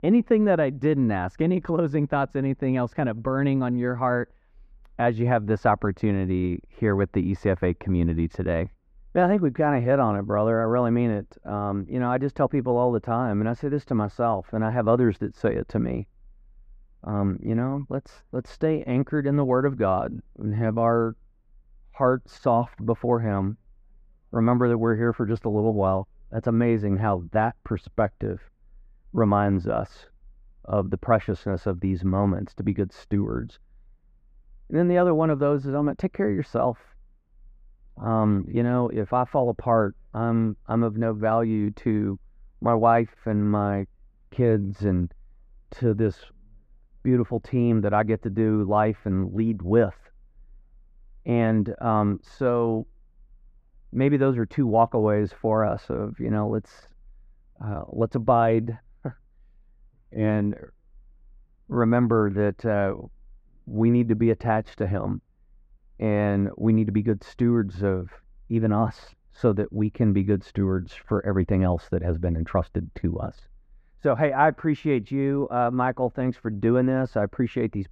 Anything that I didn't ask, any closing thoughts, anything else kind of burning on your heart? As you have this opportunity here with the ECFA community today. Yeah, I think we've kind of hit on it, brother. I really mean it. Um, you know, I just tell people all the time, and I say this to myself, and I have others that say it to me. Um, you know, let's let's stay anchored in the word of God and have our hearts soft before him. Remember that we're here for just a little while. That's amazing how that perspective. Reminds us of the preciousness of these moments to be good stewards, and then the other one of those is I'm gonna like, take care of yourself. Um, you know, if I fall apart, I'm I'm of no value to my wife and my kids and to this beautiful team that I get to do life and lead with. And um, so maybe those are two walkaways for us. Of you know, let's uh, let's abide. And remember that uh, we need to be attached to him and we need to be good stewards of even us so that we can be good stewards for everything else that has been entrusted to us. So, hey, I appreciate you, uh, Michael. Thanks for doing this. I appreciate these